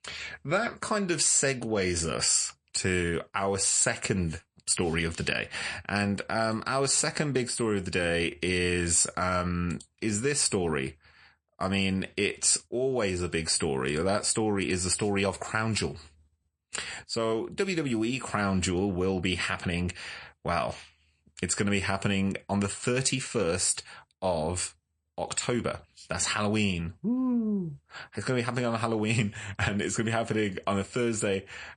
That kind of segues us to our second story of the day, and um, our second big story of the day is um, is this story. I mean, it's always a big story. That story is the story of Crown Jewel. So WWE Crown Jewel will be happening. Well, it's going to be happening on the thirty first of. October. That's Halloween. Woo. It's going to be happening on Halloween and it's going to be happening on a Thursday